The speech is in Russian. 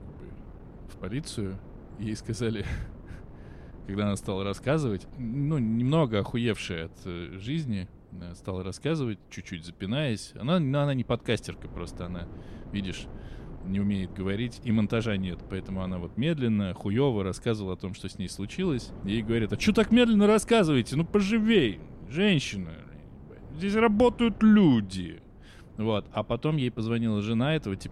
как бы, в полицию, ей сказали: когда она стала рассказывать, ну, немного охуевшая от жизни, стала рассказывать, чуть-чуть запинаясь. Она, ну, она не подкастерка, просто она, видишь, не умеет говорить, и монтажа нет. Поэтому она вот медленно, хуево рассказывала о том, что с ней случилось. Ей говорят, а что так медленно рассказываете? Ну поживей, женщина. Здесь работают люди. Вот. А потом ей позвонила жена этого